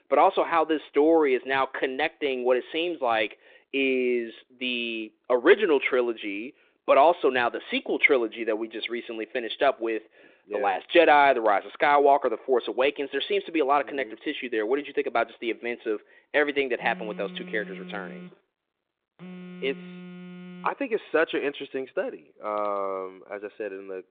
but also how this story is now connecting what it seems like is the original trilogy. But also now the sequel trilogy that we just recently finished up with, yeah. the Last Jedi, the Rise of Skywalker, the Force Awakens. There seems to be a lot of connective mm-hmm. tissue there. What did you think about just the events of everything that happened with those two characters returning? It's, I think it's such an interesting study. Um, as I said in the